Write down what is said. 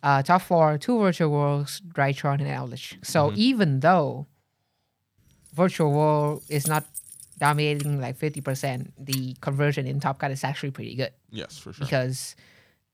Uh, top four, two virtual worlds, Drytron and Elish So mm-hmm. even though virtual world is not dominating like 50%, the conversion in Top Cut is actually pretty good. Yes, for sure. Because